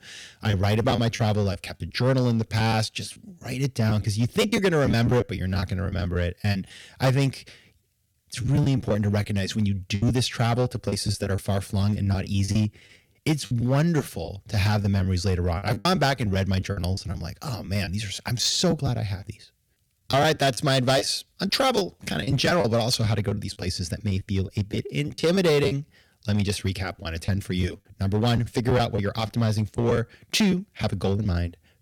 i write about my travel i've kept a journal in the past just write it down because you think you're going to remember it but you're not going to remember it and i think it's really important to recognize when you do this travel to places that are far-flung and not easy it's wonderful to have the memories later on i've gone back and read my journals and i'm like oh man these are so, i'm so glad i have these all right that's my advice on travel kind of in general but also how to go to these places that may feel a bit intimidating let me just recap one of ten for you number one figure out what you're optimizing for two have a goal in mind